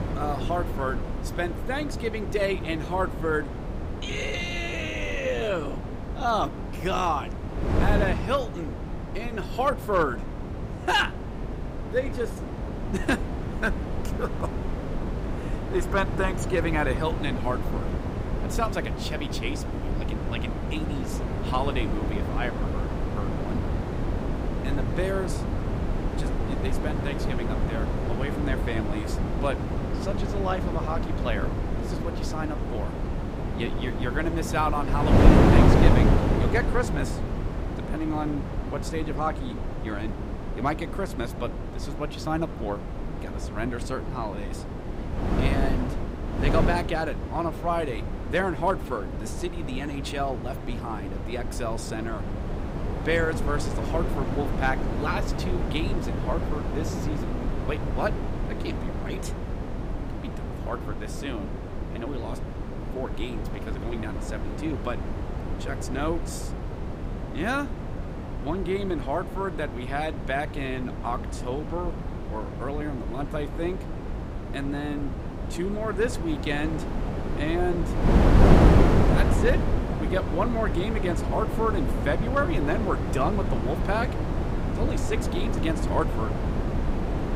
uh, Hartford, spent Thanksgiving day in Hartford.. Ew! Oh God, at a Hilton. In Hartford, ha! they just they spent Thanksgiving at a Hilton in Hartford. That sounds like a Chevy Chase movie, like an like an eighties holiday movie, if I ever heard heard one. And the Bears just they spent Thanksgiving up there, away from their families. But such is the life of a hockey player. This is what you sign up for. You, you're you're going to miss out on Halloween and Thanksgiving. You'll get Christmas, depending on. What stage of hockey you're in? You might get Christmas, but this is what you sign up for. You gotta surrender certain holidays. And they go back at it on a Friday. They're in Hartford, the city the NHL left behind at the XL Center. Bears versus the Hartford Wolfpack. Last two games in Hartford this season. Wait, what? That can't be right. I can't be done with Hartford this soon. I know we lost four games because of going down to seventy-two, but checks notes. Yeah. One game in Hartford that we had back in October or earlier in the month, I think. And then two more this weekend. And that's it. We get one more game against Hartford in February, and then we're done with the Wolfpack. It's only six games against Hartford.